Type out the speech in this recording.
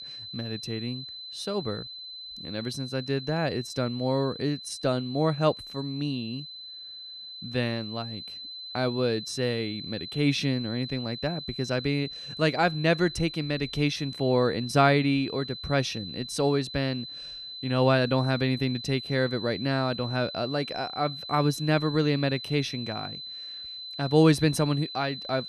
meditating sober and ever since i did that it's done more it's done more help for me than like i would say medication or anything like that because i've been like i've never taken medication for anxiety or depression it's always been you know what i don't have anything to take care of it right now i don't have uh, like i I've, i was never really a medication guy i've always been someone who I,